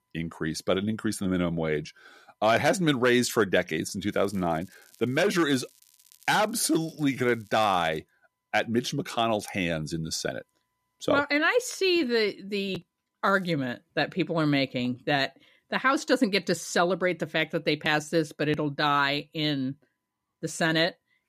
increase, but an increase in the minimum wage. Uh, it hasn't been raised for a decade since 2009. The measure is absolutely going to die. At Mitch McConnell's hands in the Senate. So, well, and I see the the argument that people are making that the House doesn't get to celebrate the fact that they passed this, but it'll die in the Senate,